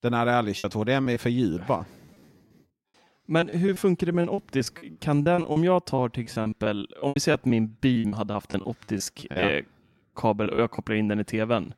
Den hade aldrig kört HDMI för ljud Men hur funkar det med en optisk? Kan den, om jag tar till exempel. Om vi säger att min Beam hade haft en optisk ja, ja. Eh, kabel och jag kopplar in den i tvn.